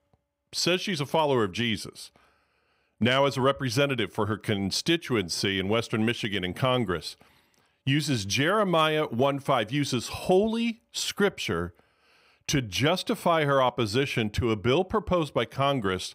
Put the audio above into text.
says she's a follower of Jesus, now as a representative for her constituency in Western Michigan in Congress, uses Jeremiah 1 5, uses Holy Scripture to justify her opposition to a bill proposed by Congress